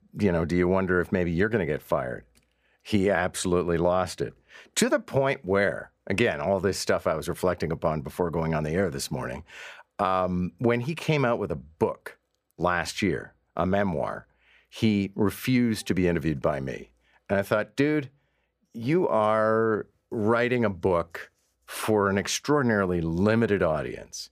you know, do you wonder if maybe you're going to get fired? He absolutely lost it to the point where, again, all this stuff I was reflecting upon before going on the air this morning. Um, when he came out with a book last year, a memoir, he refused to be interviewed by me. And I thought, dude, you are writing a book for an extraordinarily limited audience